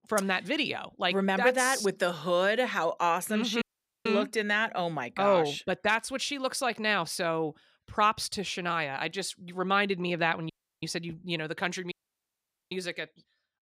from that video. Like remember that with the hood? How awesome mm-hmm. she looked in that! Oh my gosh! Oh, but that's what she looks like now. So props to Shania. I just reminded me of that when you said you you know the country music at